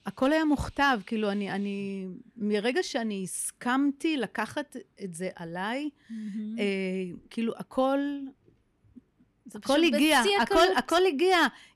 היה מוכתב, כאילו, אני, אני... מרגע שאני הסכמתי לקחת את זה עליי, mm-hmm. כאילו, הכל... הכל הגיע, הכל, את... הכל הגיע,